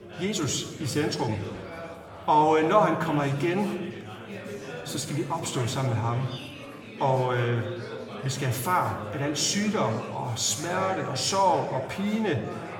Jesus i centrum. Og når han kommer igen, så skal vi opstå sammen med ham. Og øh, vi skal erfare, at al sygdom og smerte og sorg og pine